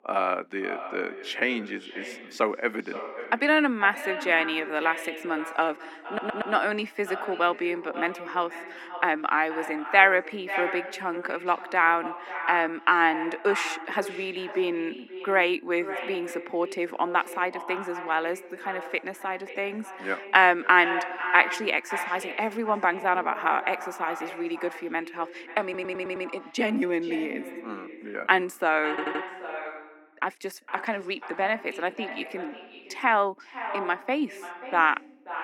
the the change is is so evident. I've been on a massive journey over the last 6 months of not only physical well-being but mental health. Um, I was in therapy for a big chunk of lockdown um, and Ush has really been great with being supportive on that side of things as well as the kind of fitness side of things. Yep. Um and actually exercising everyone bangs on about how exercise is really good for your mental health. I mean it genuinely is. Mm, yeah. And so I've just I kind of reaped the benefits and I think you can tell in my face that